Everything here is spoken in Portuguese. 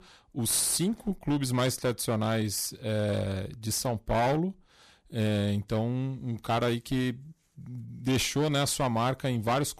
os cinco clubes mais tradicionais é, de São Paulo. É, então, um cara aí que deixou, né, a sua marca em vários